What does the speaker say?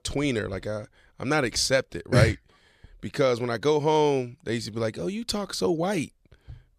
tweener. Like I, I'm not accepted, right? because when I go home, they used to be like, "Oh, you talk so white,"